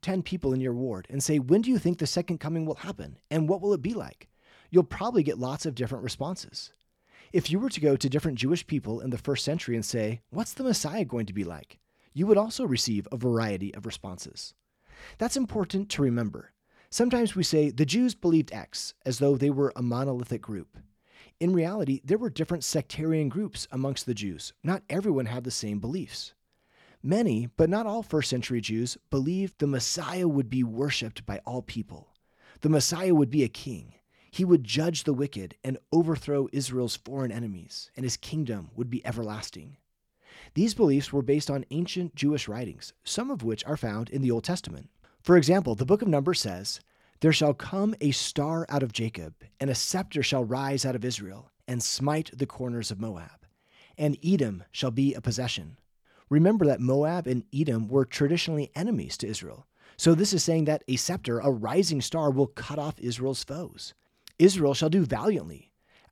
10 people in your ward and say, When do you think the second coming will happen and what will it be like? You'll probably get lots of different responses. If you were to go to different Jewish people in the first century and say, What's the Messiah going to be like? you would also receive a variety of responses. That's important to remember. Sometimes we say, The Jews believed X, as though they were a monolithic group. In reality, there were different sectarian groups amongst the Jews. Not everyone had the same beliefs. Many, but not all, first century Jews believed the Messiah would be worshiped by all people. The Messiah would be a king. He would judge the wicked and overthrow Israel's foreign enemies, and his kingdom would be everlasting. These beliefs were based on ancient Jewish writings, some of which are found in the Old Testament. For example, the book of Numbers says, there shall come a star out of Jacob, and a scepter shall rise out of Israel, and smite the corners of Moab, and Edom shall be a possession. Remember that Moab and Edom were traditionally enemies to Israel. So this is saying that a scepter, a rising star, will cut off Israel's foes. Israel shall do valiantly.